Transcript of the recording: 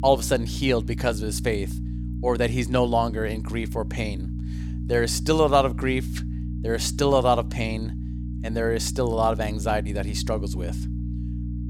all of a sudden healed because of his faith or that he's no longer in grief or pain. There is still a lot of grief, there is still a lot of pain, and there is still a lot of anxiety that he struggles with.